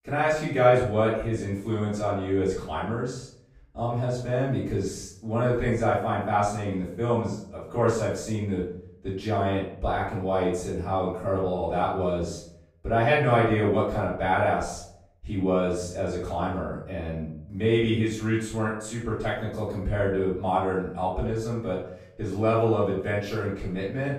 can i ask you guys what his influence on you as climbers um, has been because one of the things that i find fascinating in the film is of course i've seen the the giant black and whites and how incredible all that was but i had no idea what kind of badass he was as a climber and maybe his roots weren't super technical compared to modern alpinism, but his level of adventure and commitment